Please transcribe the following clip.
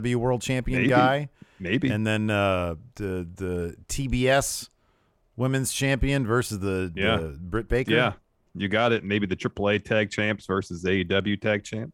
World Champion Maybe. guy. Maybe. And then uh, the the TBS Women's Champion versus the, yeah. the Brit Baker. Yeah. You got it. Maybe the AAA tag champs versus AEW tag